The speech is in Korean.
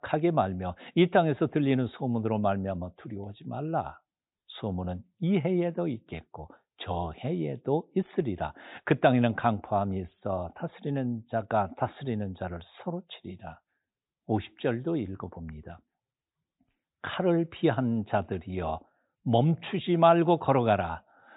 말며 이 땅에서 들리는 소문으로 말며 두려워하지 말라 소문은 이해에도 있겠고 저해에도 있으리라. 그 땅에는 강포함이 있어 다스리는 자가 다스리는 자를 서로 치리라. 50절도 읽어봅니다. 칼을 피한 자들이여 멈추지 말고 걸어가라.